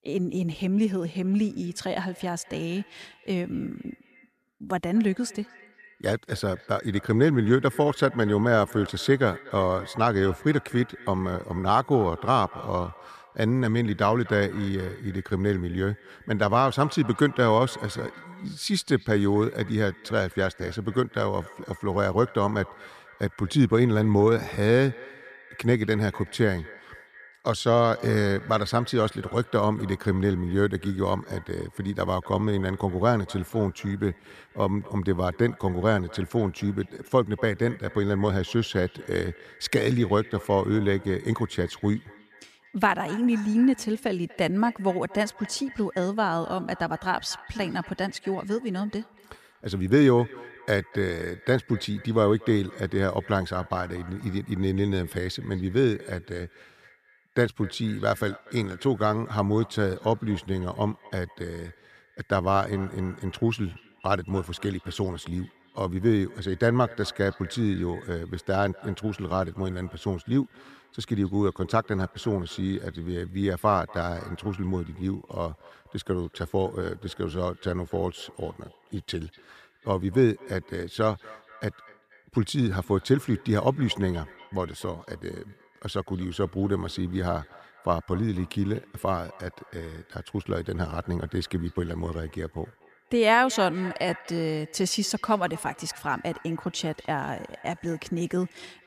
en, en hemmelighed hemmelig i 73 dage. Øhm, hvordan lykkedes det? Ja, altså der, i det kriminelle miljø, der fortsatte man jo med at føle sig sikker og snakke jo frit og kvidt om, om narko og drab og anden almindelig dagligdag i, i det kriminelle miljø. Men der var jo samtidig begyndt der jo også, altså sidste periode af de her 73 dage, så begyndte der jo at, fl- at florere rygter om, at, at politiet på en eller anden måde havde knækket den her kryptering og så øh, var der samtidig også lidt rygter om i det kriminelle miljø der gik jo om at øh, fordi der var kommet en eller anden konkurrerende telefontype om, om det var den konkurrerende telefontype folkene bag den der på en eller anden måde havde søsat øh, skadelige rygter for at ødelægge Enkrochats ryg. Var der egentlig lignende tilfælde i Danmark hvor Dansk politi blev advaret om at der var drabsplaner på dansk jord? Ved vi noget om det? Altså vi ved jo at øh, Dansk politi, de var jo ikke del af det her opklaringsarbejde i den i, i den indledende fase, men vi ved at øh, Dansk Politi i hvert fald en eller to gange har modtaget oplysninger om, at, øh, at der var en, en, en trussel rettet mod forskellige personers liv. Og vi ved jo, altså i Danmark, der skal politiet jo, øh, hvis der er en, en trussel rettet mod en eller anden persons liv, så skal de jo gå ud og kontakte den her person og sige, at vi, vi erfarer, at der er en trussel mod dit liv, og det skal du tage for, øh, det skal du så tage nogle forholdsordner i til. Og vi ved at øh, så, at politiet har fået tilflyt, de her oplysninger, hvor det så er og så kunne de jo så bruge dem og sige, at vi har fra pålidelige kilde, fra at øh, der er trusler i den her retning, og det skal vi på en eller anden måde reagere på. Det er jo sådan, at øh, til sidst så kommer det faktisk frem, at EncroChat er, er blevet knækket.